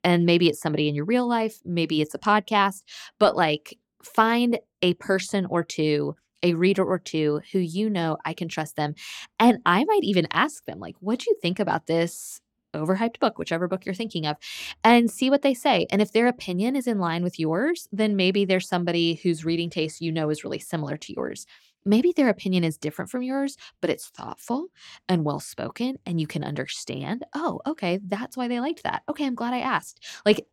And maybe it's somebody in your real life, maybe it's a podcast, but like find a person or two, a reader or two who you know I can trust them. And I might even ask them, like, what do you think about this overhyped book, whichever book you're thinking of, and see what they say. And if their opinion is in line with yours, then maybe there's somebody whose reading taste you know is really similar to yours. Maybe their opinion is different from yours, but it's thoughtful and well spoken and you can understand. Oh, okay, that's why they liked that. Okay, I'm glad I asked. Like